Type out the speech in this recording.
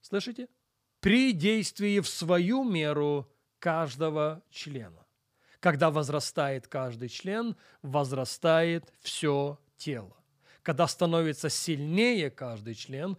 Слышите? При действии в свою меру каждого члена. Когда возрастает каждый член, возрастает все тело. Когда становится сильнее каждый член,